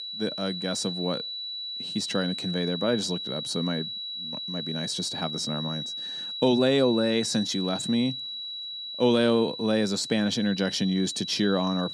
the, uh, guess of what he's trying to convey there, but I just looked it up, so it might m- might be nice just to have this in our minds. "Ole ole," since you left me. Ole ole is a Spanish interjection used to cheer on or